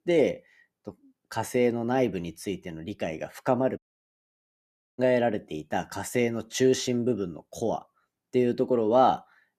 て火星の内部についての理解が深まる考えられていた火星の中心部分のコアっていうところは